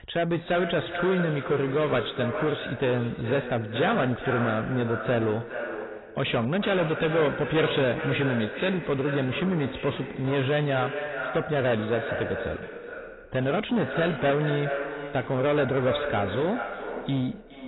trzeba być cały czas czujnym i korygować ten kurs i ten zestaw działań, który ma mnie do celu osiągnąć, ale do tego po pierwsze musimy mieć cel i po drugie musimy mieć sposób mierzenia stopnia realizacji tego celu. Ten roczny cel pełni taką rolę drogowskazu i